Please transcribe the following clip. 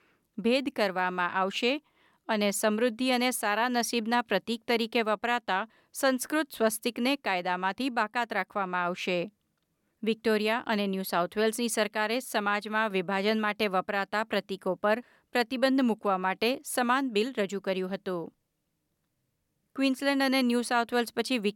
ભેદ કરવામાં આવશે અને સમૃદ્ધિ અને સારા નસીબના પ્રતીક તરીકે વપરાતા સંસ્કૃત સ્વસ્તિકને કાયદામાંથી બાકાત રાખવામાં આવશે વિક્ટોરિયા અને ન્યૂ સાઉથવેલ્સની સરકારે સમાજમાં વિભાજન માટે વપરાતા પ્રતીકો પર પ્રતિબંધ મૂકવા માટે સમાન બિલ રજૂ કર્યું હતું ક્વિન્સલેન્ડ અને ન્યૂ સાઉથવેલ્સ પછી